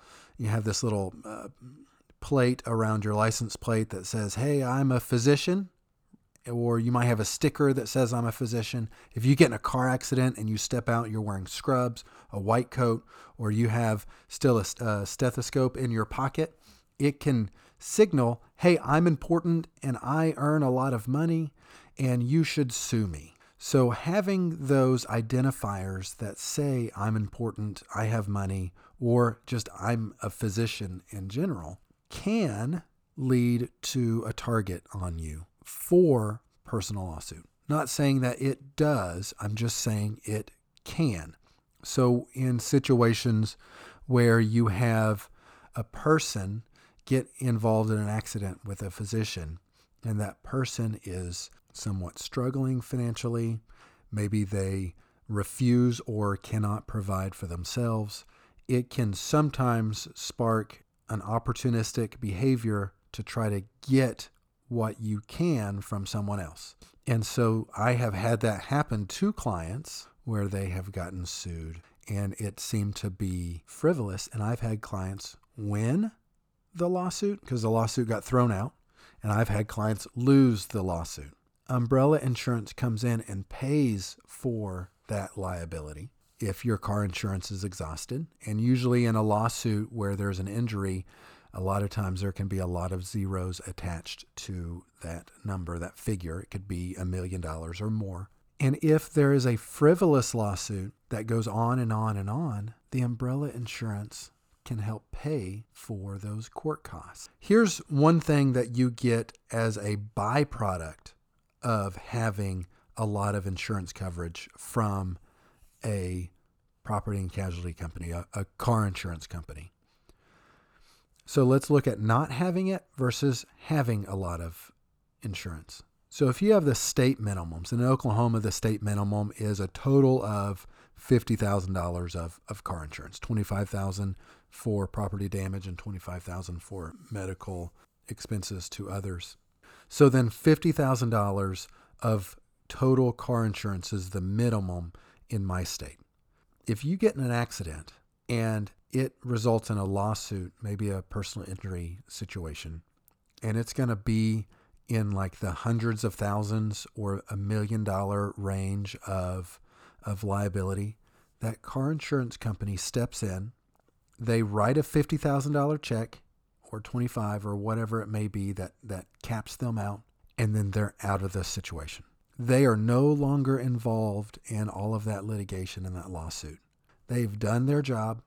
have this little uh, plate around your license plate that says, "Hey, I'm a physician," or you might have a sticker that says, "I'm a physician." If you get in a car accident and you step out, you're wearing scrubs, a white coat, or you have still a stethoscope in your pocket. It can. Signal, hey, I'm important and I earn a lot of money and you should sue me. So, having those identifiers that say I'm important, I have money, or just I'm a physician in general can lead to a target on you for personal lawsuit. Not saying that it does, I'm just saying it can. So, in situations where you have a person. Get involved in an accident with a physician, and that person is somewhat struggling financially. Maybe they refuse or cannot provide for themselves. It can sometimes spark an opportunistic behavior to try to get what you can from someone else. And so I have had that happen to clients where they have gotten sued and it seemed to be frivolous. And I've had clients win. The lawsuit because the lawsuit got thrown out, and I've had clients lose the lawsuit. Umbrella insurance comes in and pays for that liability if your car insurance is exhausted. And usually, in a lawsuit where there's an injury, a lot of times there can be a lot of zeros attached to that number, that figure. It could be a million dollars or more. And if there is a frivolous lawsuit that goes on and on and on, the umbrella insurance. Can help pay for those court costs. Here's one thing that you get as a byproduct of having a lot of insurance coverage from a property and casualty company, a, a car insurance company. So let's look at not having it versus having a lot of insurance. So if you have the state minimums in Oklahoma, the state minimum is a total of fifty thousand dollars of, of car insurance, twenty-five thousand for property damage and twenty-five thousand for medical expenses to others. So then fifty thousand dollars of total car insurance is the minimum in my state. If you get in an accident and it results in a lawsuit, maybe a personal injury situation, and it's gonna be in like the hundreds of thousands or a million dollar range of of liability, that car insurance company steps in, they write a $50,000 check or 25 or whatever it may be that, that caps them out, and then they're out of the situation. They are no longer involved in all of that litigation and that lawsuit. They've done their job